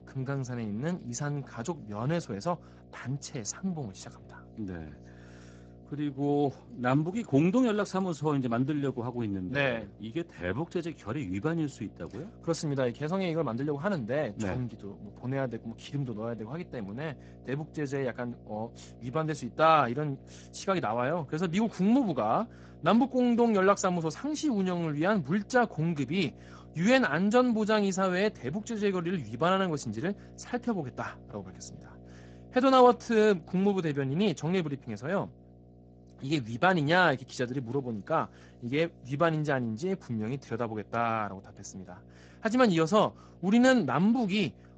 금강산에 있는 이산가족면회소에서 단체 상봉을 시작합니다. 네. 그리고 남북이 공동 연락사무소 이제 만들려고 하고 있는데 네. 이게 대북 제재 결의 위반일 수 있다고요? 그렇습니다. 개성에 이걸 만들려고 하는데 전기도 네. 뭐 보내야 되고 기름도 넣어야 되고 하기 때문에 대북 제재에 약간 어 위반될 수 있다 이런 시각이 나와요. 그래서 미국 국무부가 남북 공동 연락사무소 상시 운영을 위한 물자 공급이 유엔 안전보장이사회의 대북 제재 결의를 위반하는 것인지를 살펴보겠다라고 밝혔습니다. 헤도나워트 국무부 대변인이 정례브리핑에서요. 이게 위반이냐? 이렇게 기자들이 물어보니까 이게 위반인지 아닌지 분명히 들여다보겠다라고 답했습니다. 하지만 이어서 우리는 남북이